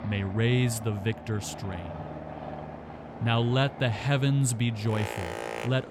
may raise the victor strain. Now let the heavens be joyful, let